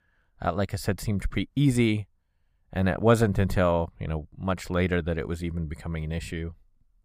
uh, like i said, seemed pretty easy, and it wasn't until, you know, much later that it was even becoming an issue.